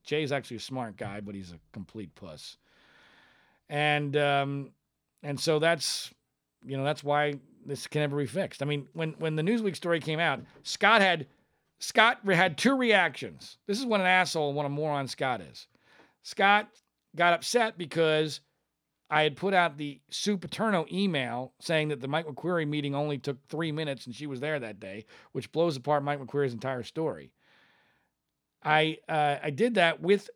Jay's actually a smart guy, but he's a complete puss. And um and so that's you know that's why this can never be fixed. I mean, when when the Newsweek story came out, Scott had Scott had two reactions. This is what an asshole and what a moron Scott is. Scott got upset because I had put out the Sue Paterno email saying that the Mike McQuerey meeting only took three minutes and she was there that day, which blows apart Mike McQuerey's entire story. I uh, I did that with